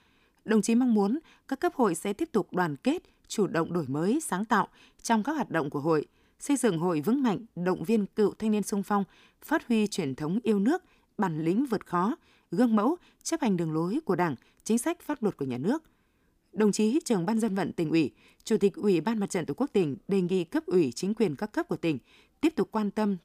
Đồng chí mong muốn các cấp hội sẽ tiếp tục đoàn kết, chủ động đổi mới, sáng tạo trong các hoạt động của hội, xây dựng hội vững mạnh, động viên cựu thanh niên xung phong phát huy truyền thống yêu nước, bản lĩnh vượt khó, gương mẫu chấp hành đường lối của Đảng, chính sách pháp luật của nhà nước. Đồng chí trưởng ban dân vận tỉnh ủy, chủ tịch ủy ban mặt trận tổ quốc tỉnh đề nghị cấp ủy chính quyền các cấp của tỉnh tiếp tục quan tâm